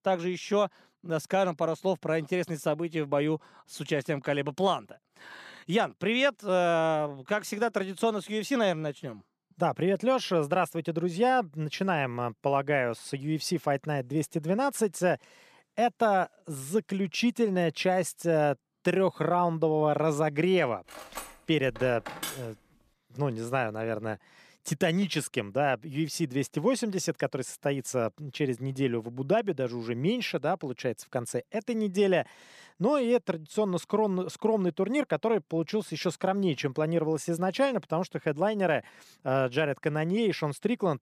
также еще скажем пару слов про интересные события в бою с участием Калиба Планта. Ян, привет. Как всегда, традиционно с UFC, наверное, начнем. Да, привет, Леша. Здравствуйте, друзья. Начинаем, полагаю, с UFC Fight Night 212. Это заключительная часть трехраундового разогрева перед, ну, не знаю, наверное, Титаническим, да, UFC-280, который состоится через неделю в Абу-Даби, даже уже меньше, да, получается, в конце этой недели. Но и традиционно скромный, скромный турнир, который получился еще скромнее, чем планировалось изначально, потому что хедлайнеры э, Джаред Канонье и Шон